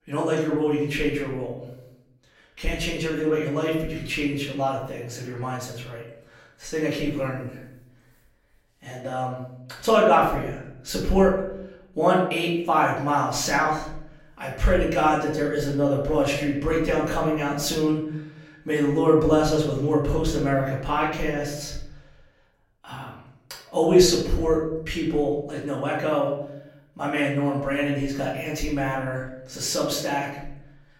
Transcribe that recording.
If you don't like your role, you can change your role. Can't change everything about your life, but you can change a lot of things if your mindset's right. It's the thing I keep learning. And, um, that's all I got for you. Support 185 Miles South. I pray to God that there is another Broad Street Breakdown coming out soon. May the Lord bless us with more post America podcasts. Um, always support people like No Echo. My man, Norm Brandon, he's got Antimatter, it's a Substack.